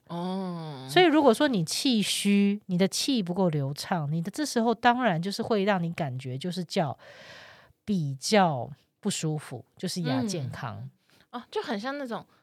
，所以如果说你气虚，你的气不够流畅，你的这时候当然就是会让你感觉就是叫。比较不舒服，就是亚健康啊、嗯哦，就很像那种